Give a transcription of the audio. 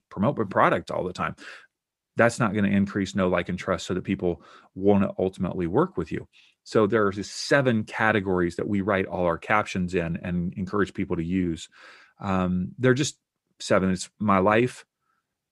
promote my product all the time. That's not going to increase no like and trust, so that people want to ultimately work with you. So there are seven categories that we write all our captions in and encourage people to use. Um, They're just seven. It's my life,